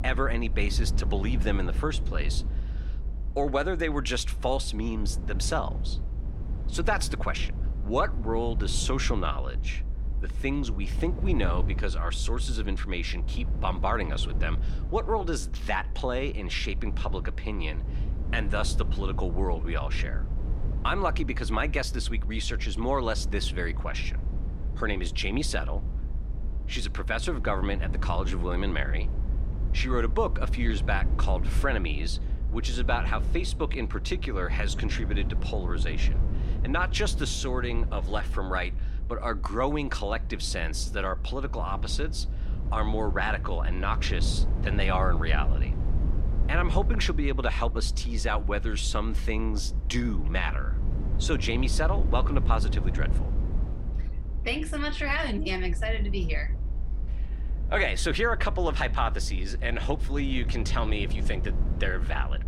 ever any basis to believe them in the first place or whether they were just false memes themselves so that's the question what role does social knowledge the things we think we know because our sources of information keep bombarding us with them what role does that play in shaping public opinion and thus the political world we all share I'm lucky because my guest this week researches more or less this very question. Her name is Jamie Settle. She's a professor of government at the College of William and Mary. She wrote a book a few years back called Frenemies, which is about how Facebook in particular has contributed to polarization. And not just the sorting of left from right, but our growing collective sense that our political opposites are more radical and noxious than they are in reality. And I'm hoping she'll be able to help us tease out whether some things do matter. So, Jamie Settle, welcome to Positively Dreadful. Thanks so much for having me. I'm excited to be here. Okay, so here are a couple of hypotheses, and hopefully, you can tell me if you think that they're valid.